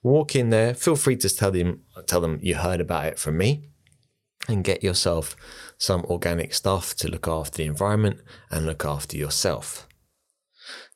Walk in there, feel free to tell them, tell them you heard about it from me, and get yourself some organic stuff to look after the environment and look after yourself.